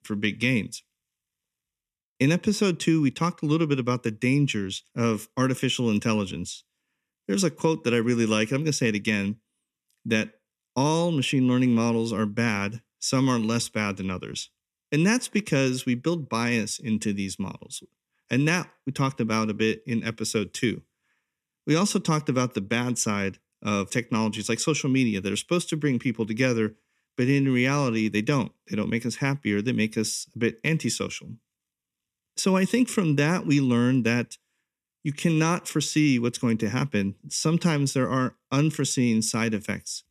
for big gains. In episode two, we talked a little bit about the dangers of artificial intelligence. There's a quote that I really like. I'm going to say it again that all machine learning models are bad, some are less bad than others. And that's because we build bias into these models. And that we talked about a bit in episode two. We also talked about the bad side of technologies like social media that are supposed to bring people together, but in reality, they don't. They don't make us happier. They make us a bit antisocial. So I think from that, we learned that you cannot foresee what's going to happen. Sometimes there are unforeseen side effects